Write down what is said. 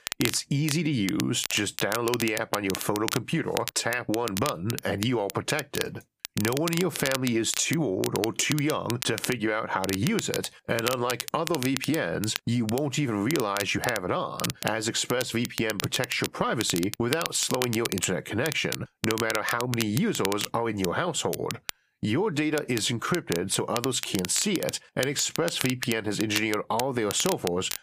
It's easy to use. Just download the app on your phone or computer, tap one button, and you are protected. No one in your family is too old or too young to figure out how to use it. And unlike other VPNs, you won't even realize you have it on, as ExpressVPN protects your privacy without slowing your internet connection, no matter how many users are in your household. Your data is encrypted so others can't see it, and ExpressVPN has engineered all their servers